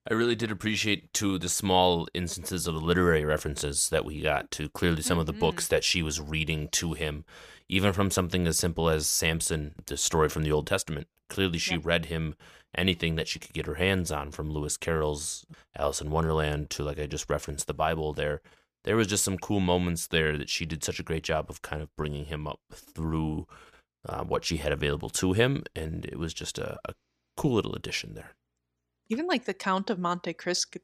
I really did appreciate too the small instances of the literary references that we got to. Clearly, some of the books that she was reading to him, even from something as simple as Samson, the story from the Old Testament clearly she yep. read him anything that she could get her hands on from lewis carroll's alice in wonderland to like i just referenced the bible there there was just some cool moments there that she did such a great job of kind of bringing him up through uh, what she had available to him and it was just a, a cool little addition there even like the count of monte